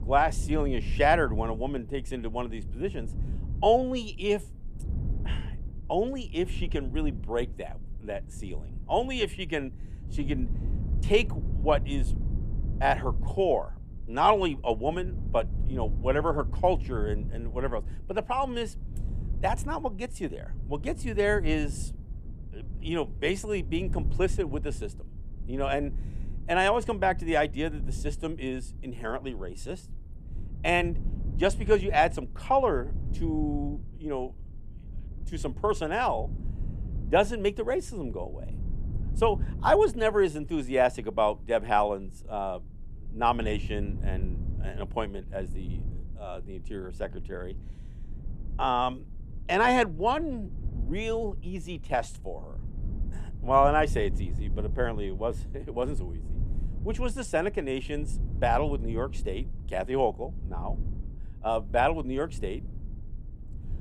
glass ceiling is shattered when a woman takes into one of these positions only if only if she can really break that that ceiling. Only if she can she can take what is at her core not only a woman but you know whatever her culture and, and whatever else but the problem is that's not what gets you there what gets you there is you know basically being complicit with the system you know and and i always come back to the idea that the system is inherently racist and just because you add some color to you know to some personnel doesn't make the racism go away so I was never as enthusiastic about Deb Haaland's uh, nomination and, and appointment as the, uh, the interior secretary. Um, and I had one real easy test for her. Well, and I say it's easy, but apparently it was. It wasn't so easy, which was the Seneca Nation's battle with New York State. Kathy Hochul now uh, battle with New York State